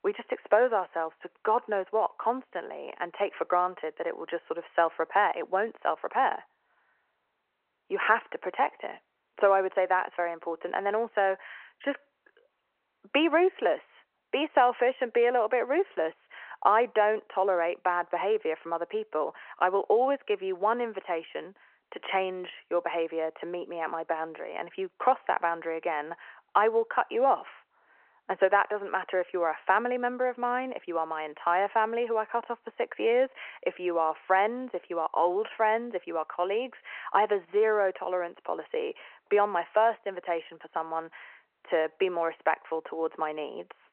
We just expose ourselves to God knows what constantly and take for granted that it will just sort of self repair. It won't self repair. You have to protect it. So, I would say that's very important. And then also just be ruthless, be selfish and be a little bit ruthless. I don't tolerate bad behavior from other people. I will always give you one invitation to change your behavior, to meet me at my boundary. And if you cross that boundary again, I will cut you off. And so that doesn't matter if you are a family member of mine, if you are my entire family who I cut off for six years, if you are friends, if you are old friends, if you are colleagues. I have a zero tolerance policy beyond my first invitation for someone to be more respectful towards my needs.